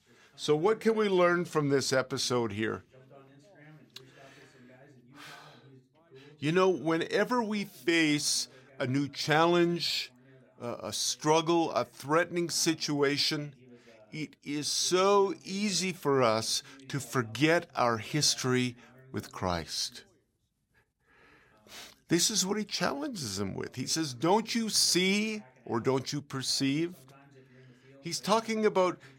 So what can we learn from this episode here? You know, whenever we face a new challenge, a struggle, a threatening situation, it is so easy for us to forget our history with Christ. This is what he challenges him with. He says, don't you see or don't you perceive? He's talking about